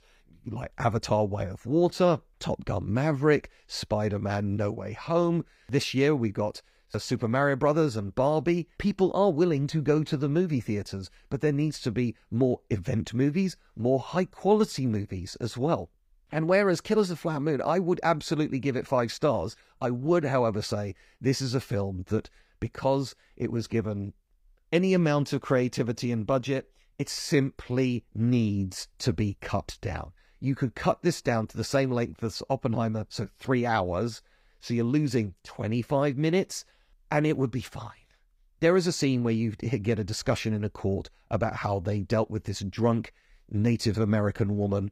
Like Avatar Way of Water, Top Gun Maverick, Spider Man No Way Home. This year we got the Super Mario Brothers and Barbie. People are willing to go to the movie theaters, but there needs to be more event movies, more high quality movies as well. And whereas Killers of Flat Moon, I would absolutely give it five stars, I would, however, say this is a film that because it was given any amount of creativity and budget, it simply needs to be cut down you could cut this down to the same length as oppenheimer so three hours so you're losing 25 minutes and it would be fine there is a scene where you get a discussion in a court about how they dealt with this drunk native american woman